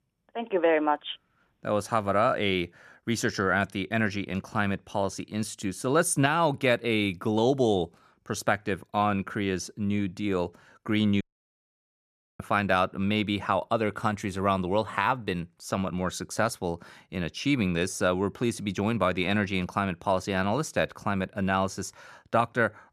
you very much. That was Havara, a researcher at the Energy and Climate Policy Institute. So, let's now get a global. Perspective on Korea's New Deal Green New to find out maybe how other countries around the world have been somewhat more successful in achieving this. Uh, we're pleased to be joined by the energy and climate policy analyst at Climate Analysis, Dr.